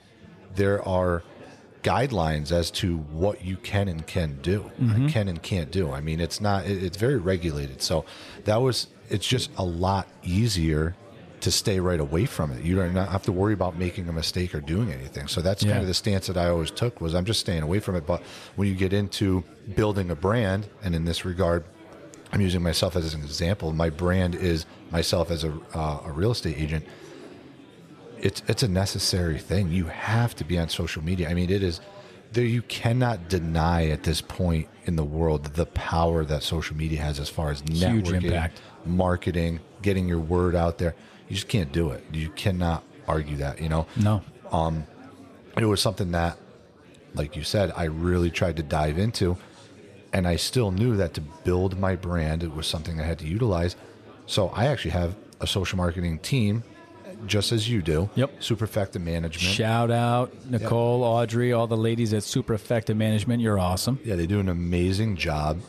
there are. Guidelines as to what you can and can do, mm-hmm. can and can't do. I mean, it's not; it, it's very regulated. So that was. It's just a lot easier to stay right away from it. You don't have to worry about making a mistake or doing anything. So that's yeah. kind of the stance that I always took: was I'm just staying away from it. But when you get into building a brand, and in this regard, I'm using myself as an example. My brand is myself as a uh, a real estate agent it's It's a necessary thing you have to be on social media. I mean it is there you cannot deny at this point in the world the power that social media has as far as networking, impact marketing, getting your word out there. you just can't do it. you cannot argue that you know no um it was something that like you said, I really tried to dive into and I still knew that to build my brand it was something I had to utilize. so I actually have a social marketing team. Just as you do. Yep. Super effective management. Shout out, Nicole, yep. Audrey, all the ladies at Super effective management. You're awesome. Yeah, they do an amazing job